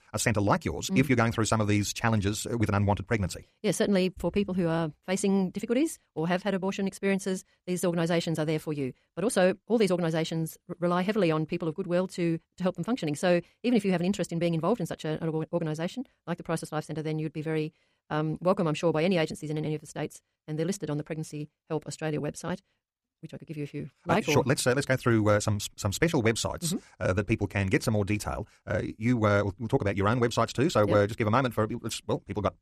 a centre like yours mm. if you're going through some of these challenges with an unwanted pregnancy? Yes, certainly for people who are facing difficulties or have had abortion experiences, these organisations are there for you. But also, all these organisations r- rely heavily on people of goodwill to to help them functioning. So, even if you have an interest in being involved in such a, an organisation like the Priceless Life Centre, then you'd be very um, welcome, I'm sure, by any agencies in, in any of the states. And they're listed on the Pregnancy Help Australia website, which I could give you if you like. Uh, sure. Or... Let's uh, let's go through uh, some some special websites. Mm-hmm. Uh, that people can get some more detail. Uh, you, uh, we'll, we'll talk about your own websites too. so yep. uh, just give a moment for it's. well, people got